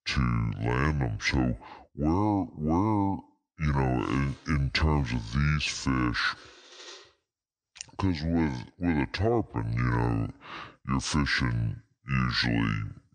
to land them so where where you know in, in terms of these fish because with with a tarpon, you know you're fishing usually